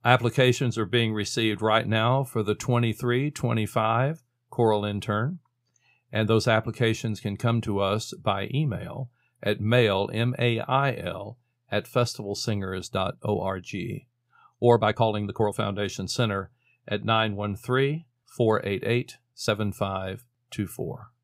Applications are being received right now for the 23 25 Coral Intern, and those applications can come to us by email at mail m-a-i-l at festivalsingers.org or by calling the coral foundation center at